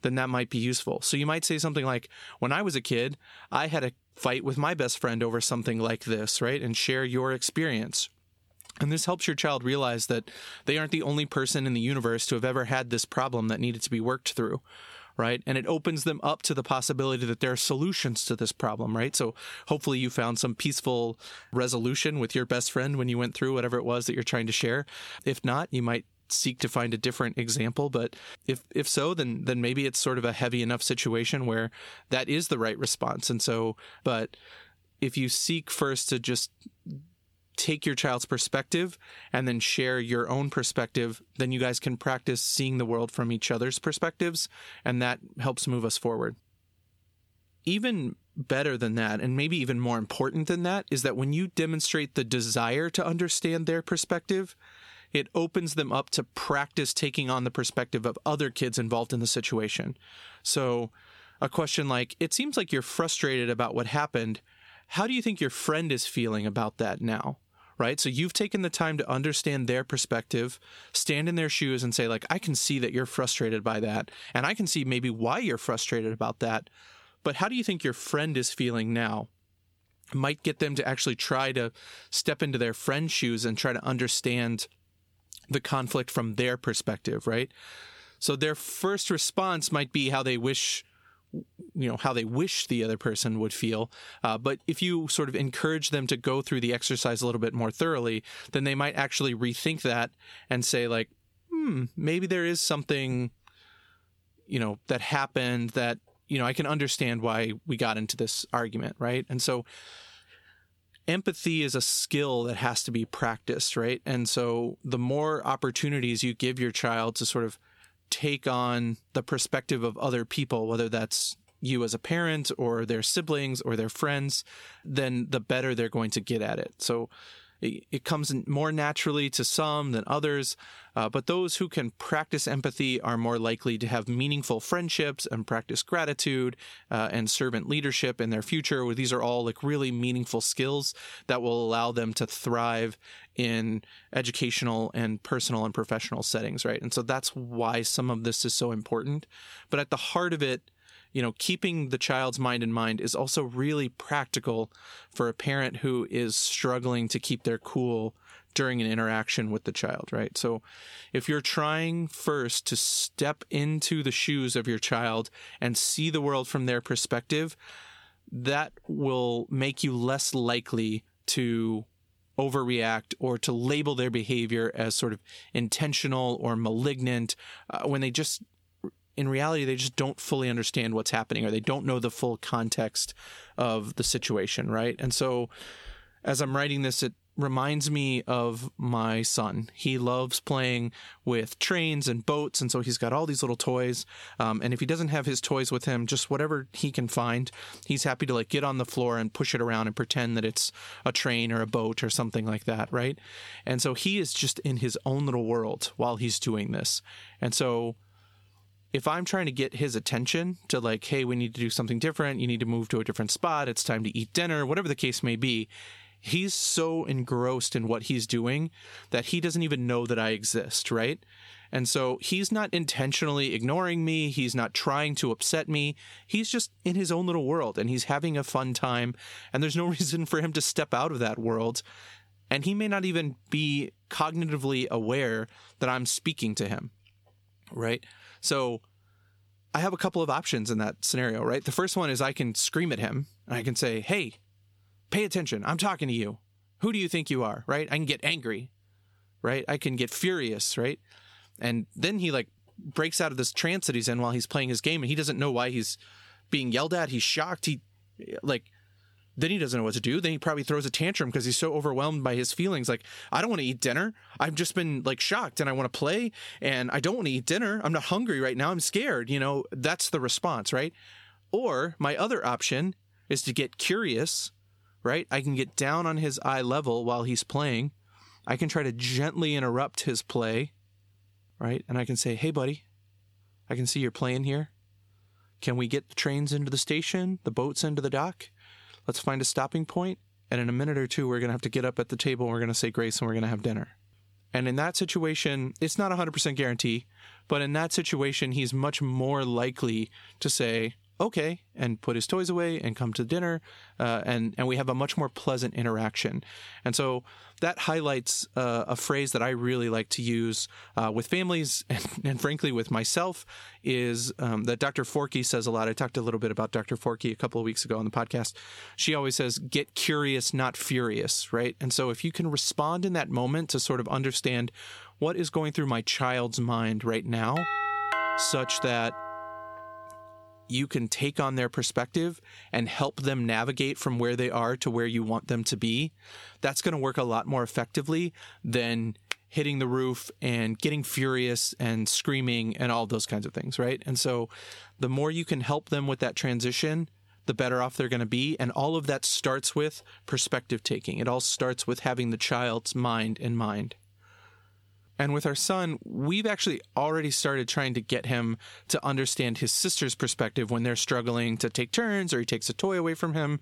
then that might be useful. So you might say something like, "When I was a kid, I had a fight with my best friend over something like this, right?" and share your experience. And this helps your child realize that they aren't the only person in the universe to have ever had this problem that needed to be worked through right and it opens them up to the possibility that there are solutions to this problem right so hopefully you found some peaceful resolution with your best friend when you went through whatever it was that you're trying to share if not you might seek to find a different example but if if so then then maybe it's sort of a heavy enough situation where that is the right response and so but if you seek first to just Take your child's perspective and then share your own perspective, then you guys can practice seeing the world from each other's perspectives, and that helps move us forward. Even better than that, and maybe even more important than that, is that when you demonstrate the desire to understand their perspective, it opens them up to practice taking on the perspective of other kids involved in the situation. So, a question like, It seems like you're frustrated about what happened. How do you think your friend is feeling about that now? Right. So you've taken the time to understand their perspective, stand in their shoes and say, like, I can see that you're frustrated by that. And I can see maybe why you're frustrated about that. But how do you think your friend is feeling now? Might get them to actually try to step into their friend's shoes and try to understand the conflict from their perspective. Right. So their first response might be how they wish. You know, how they wish the other person would feel. Uh, but if you sort of encourage them to go through the exercise a little bit more thoroughly, then they might actually rethink that and say, like, hmm, maybe there is something, you know, that happened that, you know, I can understand why we got into this argument. Right. And so empathy is a skill that has to be practiced. Right. And so the more opportunities you give your child to sort of take on the perspective of other people, whether that's, you, as a parent, or their siblings, or their friends, then the better they're going to get at it. So it comes more naturally to some than others, uh, but those who can practice empathy are more likely to have meaningful friendships and practice gratitude uh, and servant leadership in their future, where these are all like really meaningful skills that will allow them to thrive in educational and personal and professional settings, right? And so that's why some of this is so important. But at the heart of it, you know, keeping the child's mind in mind is also really practical for a parent who is struggling to keep their cool during an interaction with the child, right? So, if you're trying first to step into the shoes of your child and see the world from their perspective, that will make you less likely to overreact or to label their behavior as sort of intentional or malignant uh, when they just in reality they just don't fully understand what's happening or they don't know the full context of the situation right and so as i'm writing this it reminds me of my son he loves playing with trains and boats and so he's got all these little toys um, and if he doesn't have his toys with him just whatever he can find he's happy to like get on the floor and push it around and pretend that it's a train or a boat or something like that right and so he is just in his own little world while he's doing this and so if I'm trying to get his attention to, like, hey, we need to do something different. You need to move to a different spot. It's time to eat dinner, whatever the case may be. He's so engrossed in what he's doing that he doesn't even know that I exist, right? And so he's not intentionally ignoring me. He's not trying to upset me. He's just in his own little world and he's having a fun time. And there's no reason for him to step out of that world. And he may not even be cognitively aware that I'm speaking to him, right? so i have a couple of options in that scenario right the first one is i can scream at him and i can say hey pay attention i'm talking to you who do you think you are right i can get angry right i can get furious right and then he like breaks out of this trance that he's in while he's playing his game and he doesn't know why he's being yelled at he's shocked he like then he doesn't know what to do. Then he probably throws a tantrum because he's so overwhelmed by his feelings. Like, I don't want to eat dinner. I've just been like shocked and I want to play and I don't want to eat dinner. I'm not hungry right now. I'm scared. You know, that's the response, right? Or my other option is to get curious, right? I can get down on his eye level while he's playing. I can try to gently interrupt his play, right? And I can say, Hey, buddy, I can see you're playing here. Can we get the trains into the station, the boats into the dock? let's find a stopping point and in a minute or two we're going to have to get up at the table and we're going to say grace and we're going to have dinner and in that situation it's not 100% guarantee but in that situation he's much more likely to say okay and put his toys away and come to dinner uh, and, and we have a much more pleasant interaction and so that highlights uh, a phrase that I really like to use uh, with families and, and, frankly, with myself is um, that Dr. Forkey says a lot. I talked a little bit about Dr. Forkey a couple of weeks ago on the podcast. She always says, Get curious, not furious, right? And so, if you can respond in that moment to sort of understand what is going through my child's mind right now, such that you can take on their perspective and help them navigate from where they are to where you want them to be. That's going to work a lot more effectively than hitting the roof and getting furious and screaming and all those kinds of things, right? And so the more you can help them with that transition, the better off they're going to be. And all of that starts with perspective taking, it all starts with having the child's mind in mind. And with our son, we've actually already started trying to get him to understand his sister's perspective when they're struggling to take turns or he takes a toy away from him.